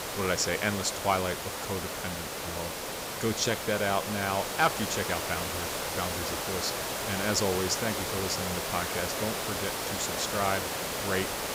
what did i say endless twilight of codependent love go check that out now after you check out boundaries, boundaries of course and as always thank you for listening to the podcast don't forget to subscribe rate